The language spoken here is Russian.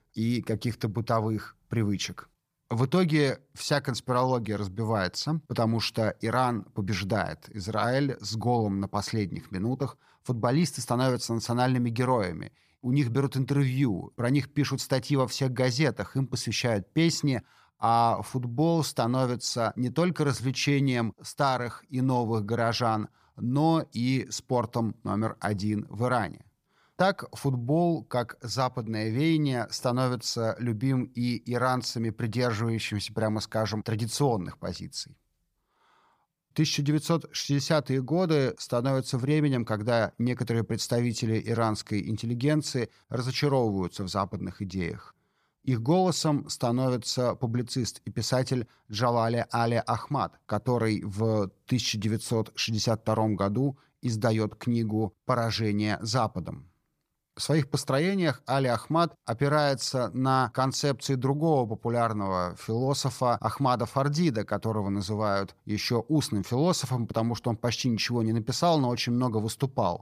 и каких-то бытовых привычек. В итоге вся конспирология разбивается, потому что Иран побеждает Израиль с голом на последних минутах. Футболисты становятся национальными героями. У них берут интервью, про них пишут статьи во всех газетах, им посвящают песни а футбол становится не только развлечением старых и новых горожан, но и спортом номер один в Иране. Так футбол, как западное веяние, становится любим и иранцами, придерживающимися, прямо скажем, традиционных позиций. 1960-е годы становятся временем, когда некоторые представители иранской интеллигенции разочаровываются в западных идеях. Их голосом становится публицист и писатель Джалали Али Ахмад, который в 1962 году издает книгу Поражение Западом. В своих построениях Али Ахмад опирается на концепции другого популярного философа Ахмада Фардида, которого называют еще устным философом, потому что он почти ничего не написал, но очень много выступал